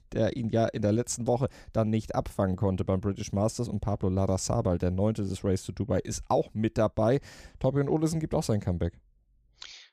der ihn ja in der letzten Woche dann nicht abfangen konnte beim British Masters. Und Pablo Lada Sabal der Neunte des Race to Dubai, ist auch mit dabei. und Olesen gibt auch sein Comeback.